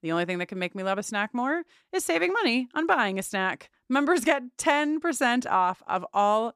The only thing that can make me love a snack more is saving money on buying a snack. Members get 10% off of all